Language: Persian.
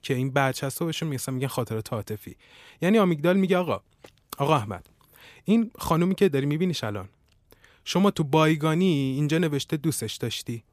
که این برچسبا بهشون میگن خاطر عاطفی یعنی آمیگدال میگه آقا آقا احمد این خانومی که داری میبینیش الان شما تو بایگانی اینجا نوشته دوستش داشتی